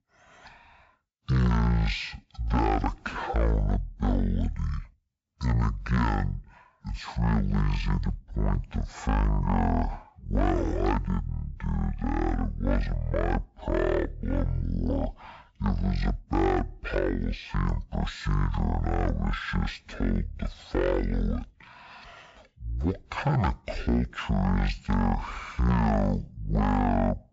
is that accountability. And again, it's real easy to point the finger. Well, yeah. I didn't do that. It wasn't my problem, or it was a bad policy and procedure, and I was just told to follow it. What kind of culture is there here where,